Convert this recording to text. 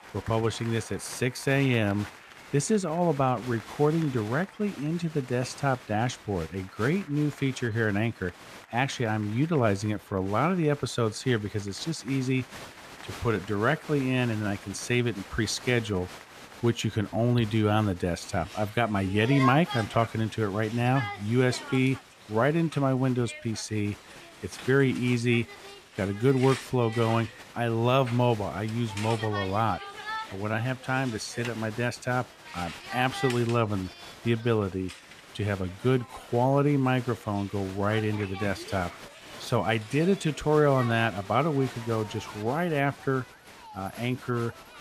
We're publishing this at 6 a.m. This is all about recording directly into the desktop dashboard, a great new feature here in Anchor. Actually, I'm utilizing it for a lot of the episodes here because it's just easy. To put it directly in, and then I can save it and pre schedule, which you can only do on the desktop. I've got my Yeti mic, I'm talking into it right now, USB, right into my Windows PC. It's very easy. I've got a good workflow going. I love mobile, I use mobile a lot. But when I have time to sit at my desktop, I'm absolutely loving the ability to have a good quality microphone go right into the desktop. So, I did a tutorial on that about a week ago, just right after uh, Anchor